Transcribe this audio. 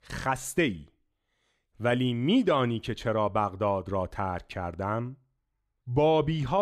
خسته ای ولی میدانی که چرا بغداد را ترک کردم بابیها ها